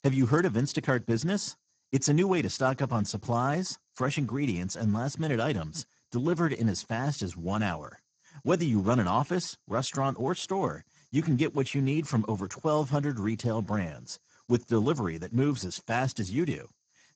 Have you heard of Instacart Business? It's a new way to stock up on supplies, fresh ingredients, and last minute items delivered in as fast as one hour. Whether you run an office, restaurant, or store, you can get what you need from over 1,200 retail brands with delivery that moves as fast as you do.